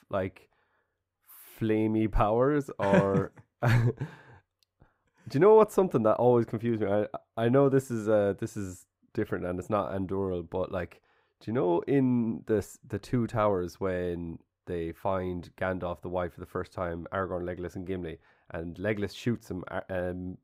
like flamey powers, or do you know what's something that always confused me? I I know this is uh this is different, and it's not Anduril, but like do you know in this the two towers when they find Gandalf the wife for the first time, Aragorn, Legolas, and Gimli, and Legolas shoots him. Um,